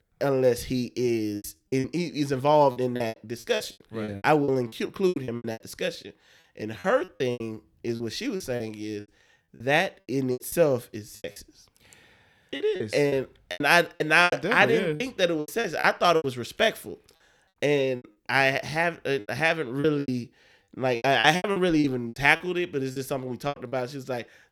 Unless he is in, he, he's involved in that discussion. Right. Yeah. I will inc- include him in that discussion. And her thing is what she was saying is that in itself is sexist. It is. And and I and I, I didn't is. think that it was sexist. I thought it was respectful. And I have I haven't really like I haven't really even tackled it, but is this something we talked about? She was like,